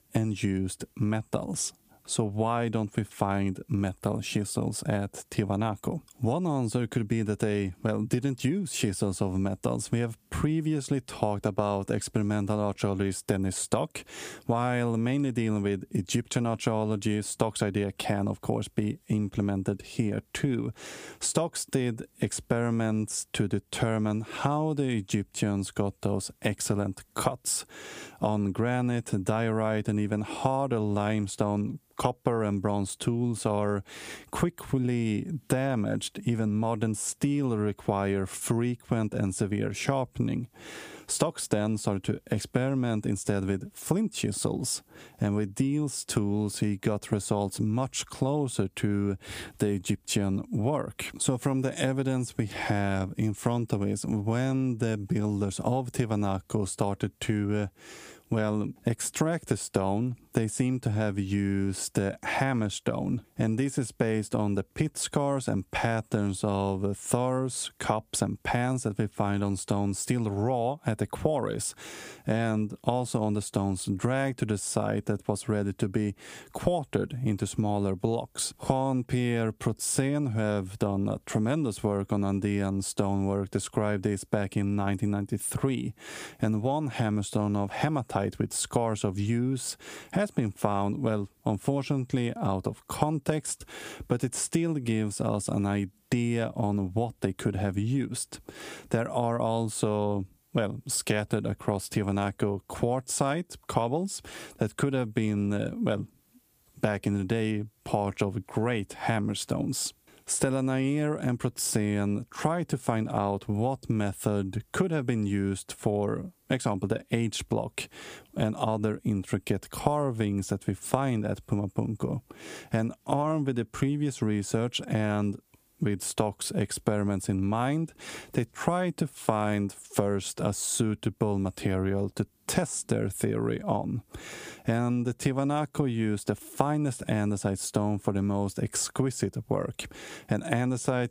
and used metals. So, why don't we find metal chisels at Tiwanaku? One answer could be that they well, didn't use chisels of metals. We have previously talked about experimental archaeologist Dennis Stock. While mainly dealing with Egyptian archaeology, Stock's idea can, of course, be implemented here too. Stocks did experiments to determine how the Egyptians got those excellent cuts on granite, diorite, and even harder limestone copper and bronze tools are quickly damaged even modern steel require frequent and severe sharpening stocks then started to experiment instead with flint chisels and with these tools he got results much closer to the egyptian work so from the evidence we have in front of us when the builders of Tivanako started to uh, well, extract the stone, they seem to have used hammer hammerstone. And this is based on the pit scars and patterns of thars, cups, and pans that we find on stones still raw at the quarries and also on the stones dragged to the site that was ready to be quartered into smaller blocks. Juan Pierre Protzen, who have done a tremendous work on Andean stonework, described this back in 1993. And one hammerstone of hematite with scars of use has been found, well, unfortunately, out of context, but it still gives us an idea on what they could have used. There are also well scattered across Tiwanaku quartzite cobbles that could have been uh, well back in the day part of great hammerstones Stella Nair and Prosen try to find out what method could have been used for example the h block and other intricate carvings that we find at Pumapunko. and armed with the previous research and with Stock's experiments in mind, they try to find first a suitable material to test their theory on. And the Tivanaco used the finest andesite stone for the most exquisite work. And